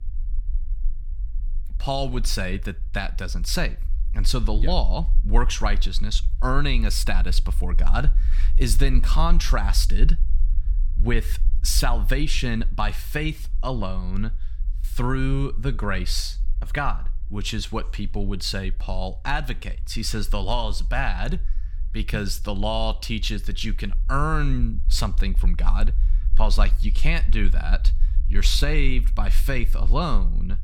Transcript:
Paul would say that that doesn't save. And so the yeah. law works righteousness, earning a status before God, is then contrasted with salvation by faith alone through the grace of God, which is what people would say Paul advocates. He says the law is bad because the law teaches that you can earn something from God. Paul's like, you can't do that. You're saved by faith alone